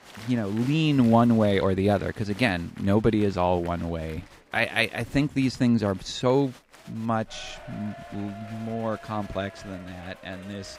you know, lean one way or the other because again, nobody is all one way. I, I, I think these things are so much m- more complex than that, and this